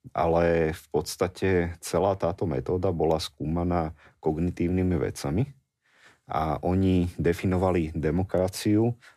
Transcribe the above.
ale v podstate celá táto metóda bola skúmaná kognitívnymi vecami a oni definovali demokraciu